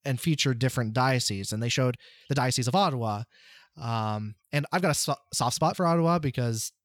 and featured different dioceses, and they showed the diocese of Ottawa. Um, and I've got a so- soft spot for Ottawa because